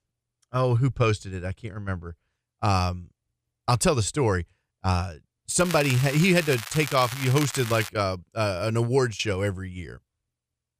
oh, who posted it? I can't remember. Um, I'll tell the story. Uh, somebody ha- he had to take off. He hosted like a uh, uh, an award show every year,